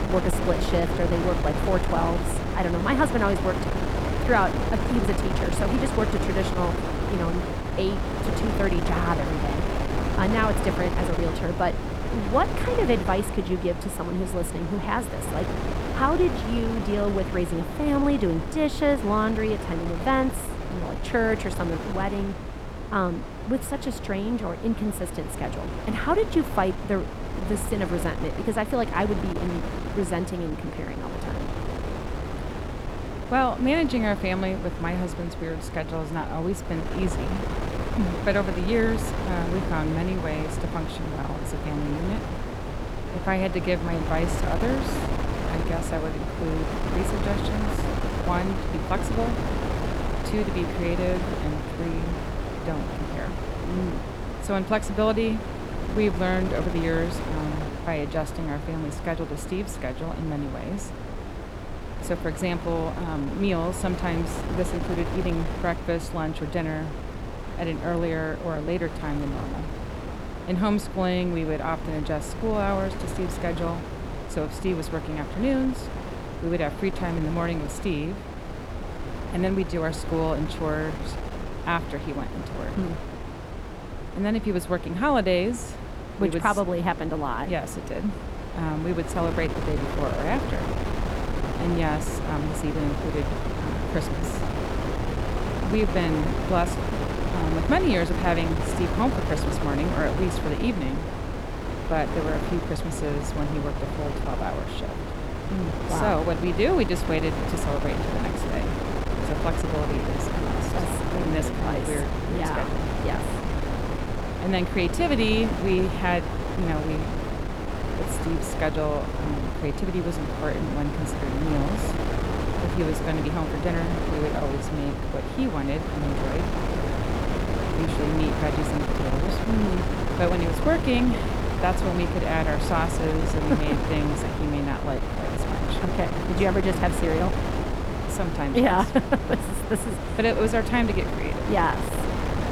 work a split shift or they work like 412s. I don't know. My husband always worked throughout, a, he was a teacher. So he just worked a traditional, you know, eight to 230 job every day. Uh, now it's different as a realtor. But what kind of advice could you give to someone who's listening who has this? Like, how did you deal with raising a family, doing dishes, laundry, attending events, you know, like church or some of, wedding um, with such a strange or inconsistent schedule? And how did you fight the, the sin of resentment because I feel like I would be in resenting and comparing all the time. Well, managing our family with my husband's weird schedule has not always been easy, but over the years, uh, we found many ways to function well as a family unit. If I had to give my advice to others, I guess I would include three suggestions one, to be flexible, two, to be creative, and three, don't compare. Mm. So, in flexibility, We've learned over the years um, by adjusting our family's schedule to Steve's schedule in many ways. So, for example, um, meals, sometimes this included eating breakfast, lunch, or dinner at an earlier or a later time than normal. In homeschooling, we would often adjust school hours to Steve's schedule. So, if Steve was working afternoons, we would have free time in the morning with Steve. And then we'd do our school and chores after he went into work. Mm. And then, if he was working holidays, which was, probably happened a lot, yes, it did, um, we would celebrate the day before or after. And yes, um, this even included uh, Christmas. We've been blessed um, with many years of having Steve home for Christmas morning, or at least for the evening, but there were a few Christmases when he worked a full 12 hour shift. Hmm, wow. So, what we do, we just waited to celebrate until the next day. So, flexibility is a must That's really in good this advice. kind of weird weird yeah. schedule. Yes and then creativity we had you know we with steve's schedule um, creativity was important when considering meals if he was going to be home for dinner we would always make what he wanted and enjoyed usually meat veggies and potatoes mm. but when he was working that's when we could add our sauces and we made things that he may not like quite as much okay did you ever just have cereal sometimes yeah. yes this, is, this is but it, it was our time to get creative yes